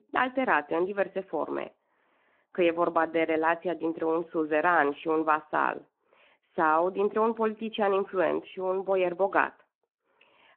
alterate în diverse forme. Că e vorba de relația dintre un suzeran și un vasal sau dintre un politician influent și un boier bogat